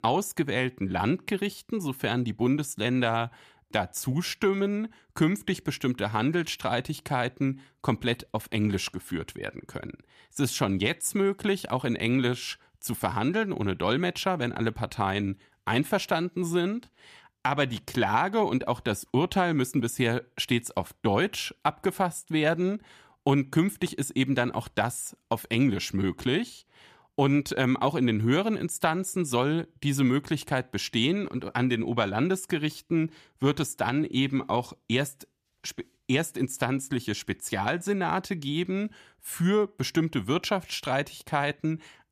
ausgewählten Landgerichten, sofern die Bundesländer dazu stimmen, künftig bestimmte Handelsstreitigkeiten komplett auf Englisch geführt werden können. Es ist schon jetzt möglich, auch in Englisch zu verhandeln ohne Dolmetscher, wenn alle Parteien einverstanden sind, aber die Klage und auch das Urteil müssen bisher stets auf Deutsch abgefasst werden. Und künftig ist eben dann auch das auf Englisch möglich. Und ähm, auch in den höheren Instanzen soll diese Möglichkeit bestehen. Und an den Oberlandesgerichten wird es dann eben auch erst, erstinstanzliche Spezialsenate geben für bestimmte Wirtschaftsstreitigkeiten